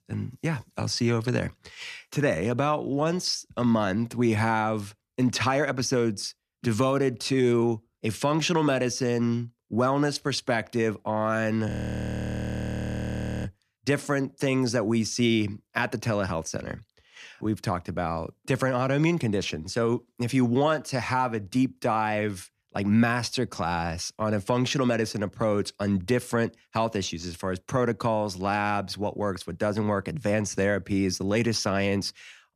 And yeah, I'll see you over there. Today, about once a month, we have entire episodes devoted to a functional medicine wellness perspective on different things that we see at the telehealth center. We've talked about different autoimmune conditions. So, if you want to have a deep dive like masterclass on a functional medicine approach on different health issues as far as protocols, labs, what works, what doesn't work, advanced therapies, the latest science